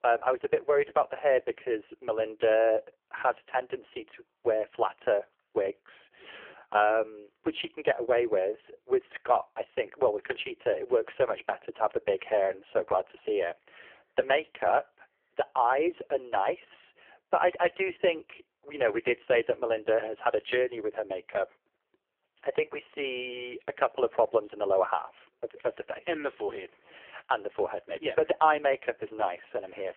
Um, I was a bit worried about the hair because Melinda has a tendency to wear flatter wigs, um, which she can get away with. With Scott, I think, well, with Conchita, it works so much better to have the big hair and I'm so glad to see it. The makeup, the eyes are nice, but I, I do think... You know, we did say that Melinda has had a journey with her makeup. I think we see a couple of problems in the lower half of, of the face and the forehead. And the forehead, maybe. Yeah. But the eye makeup is nice and I'm here